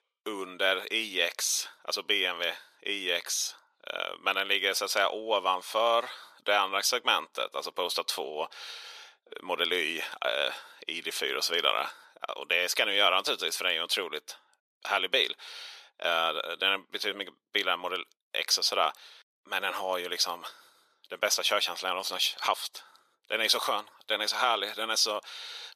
under EX... Alltså BMW, EX... Eh, men den ligger så att säga ovanför det andra segmentet. Alltså Polestar 2, Model Y, eh, ID.4 och så vidare. Ja, och det ska nu göra naturligtvis. För det är en otroligt härlig bil. Är, den är betydligt billigare än Model X. Och sådär. Men den har ju liksom den bästa körkänslan jag någonsin haft. Den är så skön. Den är så härlig. Den är så,